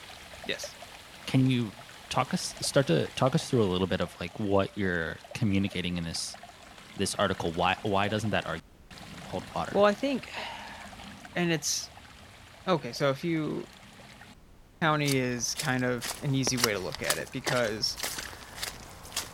Yes. Can you talk us start to talk us through a little bit of like what you're communicating in this this article why why doesn't that argument hold water well i think and it's okay so if you county is kind of an easy way to look at it because